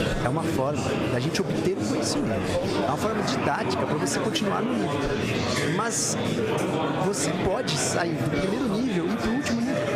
é uma forma da gente obter o conhecimento. É uma forma didática para você continuar no livro. Mas você pode sair do primeiro nível e ir para o último nível.